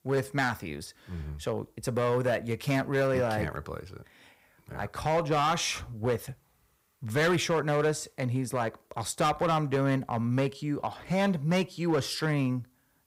with Matthews. Mm-hmm. So it's a bow that you can't really you like can't replace it. I call Josh with very short notice, and he's like i'll stop what i 'm doing i'll make you i'll hand make you a string,